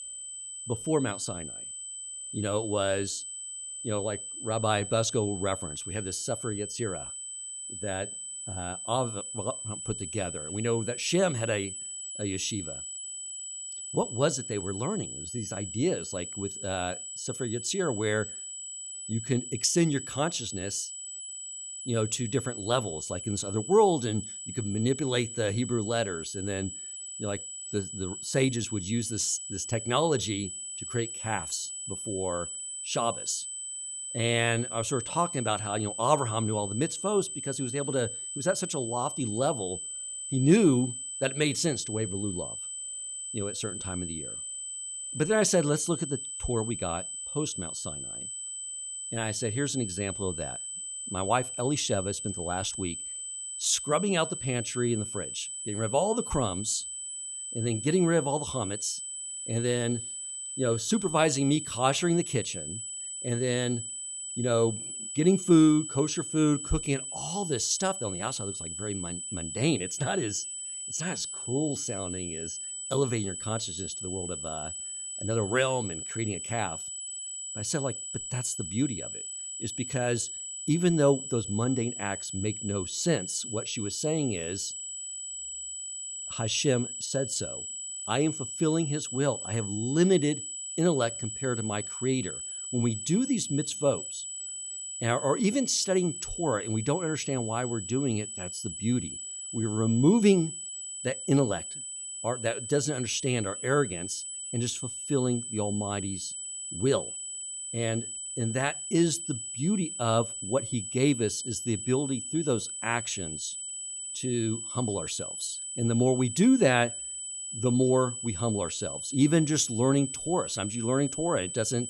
before Mount Sinai. You know, it was, you know, like Rabbi Busco referenced, we have this Sefer Yetzirah that uh, Av put together. We know that Shem had a, a yeshiva. What was it they were learning? It was these ideas, like with uh, Sefer Yetzirah, where you can extend your consciousness, you know, to different levels, like in this other world, and you can manipulate the Hebrew letters. And then, you know, like the, the sages would use this this technology. To create calves before Shabbos. And I was sort of talking about how you know, Avraham knew all the mitzvos because he was able to, he was at such a lofty level, he knew that it made sense to wave a lulav, you know, at a certain time of the year. But then I said, let's look at the tour we got post-Mount Sinai. And I said, here's an example of that. My wife Elie Sheva spent the last week scrubbing out the pantry and the fridge, getting rid of all the crumbs, and then getting rid of all the hummets, and then you know, supervising me, koshering the kitchen, and then, you know, getting food, kosher food, cooking—all and this stuff that on the outside looks like very mundane. It's not as—it's not as cool sounding as elevating your consciousness to the world of uh, another realm and creating a calf. But I said, like, but that's the beauty of it, is because even though those mundane acts make no sense, what she was saying is, Hashem said so i am fulfilling his will i have limited intellect compared to my creator when we do these mitzvot or even studying torah and we don't understand why we're doing it that's the beauty we're removing that intellect that doesn't understand our arrogance and just fulfilling the almighty's will and that is the beauty of what he gave us is the ability through those actions to humble ourselves and the more we do that the more we humble ourselves, even just learning Torah. Sometimes you learning Torah, it doesn't